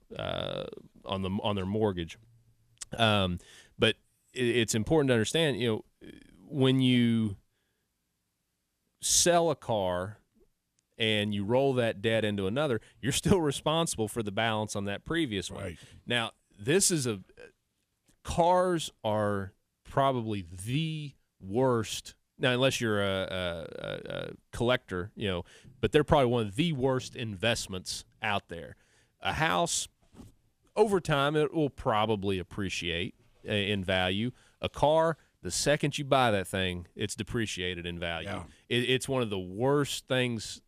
on the on their mortgage. Um. It's important to understand, you know, when you sell a car and you roll that debt into another, you're still responsible for the balance on that previous one. Right. Now, this is a, cars are probably the worst, now, unless you're a, a, a collector, you know, but they're probably one of the worst investments out there. A house, over time, it will probably appreciate. In value, a car—the second you buy that thing, it's depreciated in value. Yeah. It, it's one of the worst things